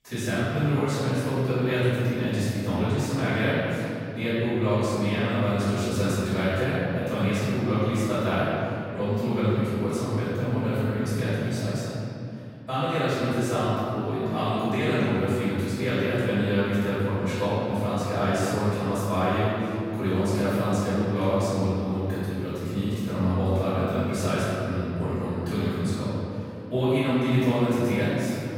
Till exempel under året som jag är stolt över det att vi har fått in Edge Technologies som ägare. Det är ett bolag som är en av världens största sensortillverkare. Ett hawanesiskt bolag listat där och de tror väldigt mycket på vårt samarbete och har därför investerat i Precise. Andra delar som är intressant på algodelen delen vår fingertrycksdel, det är att vi har nya viktiga partnerskap med franska Aisor, Bio, koreanska och franska bolag som håller på med olika typer av teknik där de har valt att arbeta med Precise då på grund av vår, vår tunga kunskap. Och inom digital identitet